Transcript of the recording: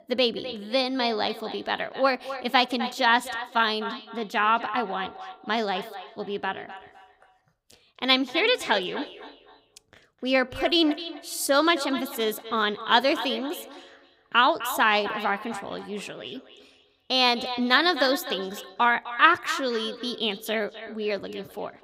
the baby, then my life will be better. Or if I can just find the job I want, my life will be better. And I'm here to tell you we are putting so much emphasis on other things outside of our control, usually, and none of those things are actually the answer we are looking for.